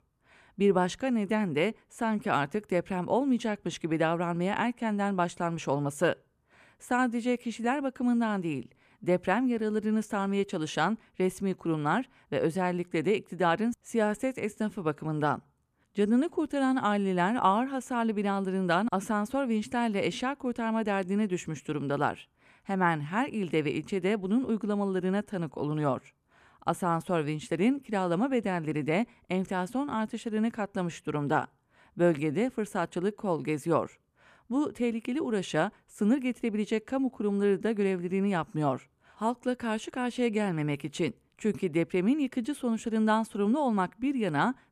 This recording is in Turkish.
Bir başka neden de sanki artık deprem olmayacakmış gibi davranmaya erkenden başlanmış olması sadece kişiler bakımından değil deprem yaralarını sarmaya çalışan resmi kurumlar ve özellikle de iktidarın siyaset esnafı bakımından canını kurtaran aileler ağır hasarlı binalarından asansör vinçlerle eşya kurtarma derdine düşmüş durumdalar. Hemen her ilde ve ilçede bunun uygulamalarına tanık olunuyor. Asansör vinçlerin kiralama bedelleri de enflasyon artışlarını katlamış durumda. Bölgede fırsatçılık kol geziyor bu tehlikeli uğraşa sınır getirebilecek kamu kurumları da görevlerini yapmıyor. Halkla karşı karşıya gelmemek için. Çünkü depremin yıkıcı sonuçlarından sorumlu olmak bir yana